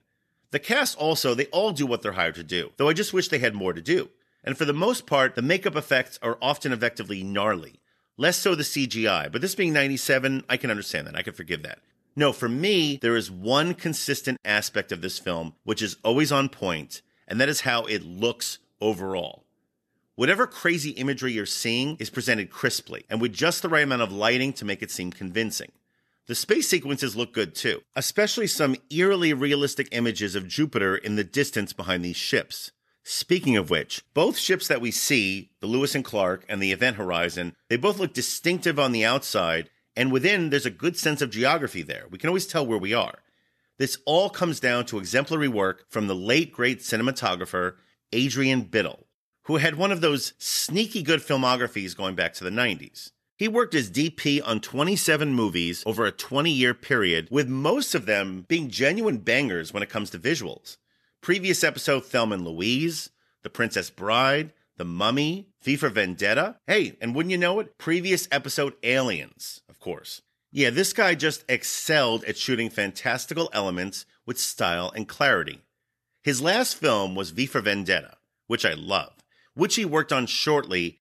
The cast also, they all do what they're hired to do, though I just wish they had more to do. And for the most part, the makeup effects are often effectively gnarly. Less so the CGI, but this being 97, I can understand that. I can forgive that. No, for me, there is one consistent aspect of this film which is always on point, and that is how it looks overall. Whatever crazy imagery you're seeing is presented crisply and with just the right amount of lighting to make it seem convincing. The space sequences look good too, especially some eerily realistic images of Jupiter in the distance behind these ships. Speaking of which, both ships that we see, the Lewis and Clark and the Event Horizon, they both look distinctive on the outside, and within, there's a good sense of geography there. We can always tell where we are. This all comes down to exemplary work from the late great cinematographer, Adrian Biddle, who had one of those sneaky good filmographies going back to the 90s. He worked as DP on 27 movies over a 20 year period, with most of them being genuine bangers when it comes to visuals. Previous episode, Thelma and Louise, The Princess Bride, The Mummy, V for Vendetta. Hey, and wouldn't you know it? Previous episode, Aliens, of course. Yeah, this guy just excelled at shooting fantastical elements with style and clarity. His last film was V for Vendetta, which I love, which he worked on shortly